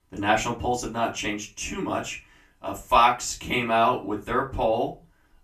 the national polls have not changed too much uh, fox came out with their poll